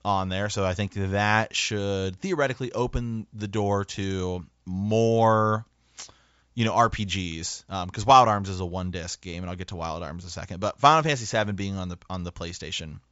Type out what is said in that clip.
on there, so I think that should theoretically open the door to more, you know, RPGs. Because um, Wild Arms is a one-disc game, and I'll get to Wild Arms in a second. But Final Fantasy VII being on the on the PlayStation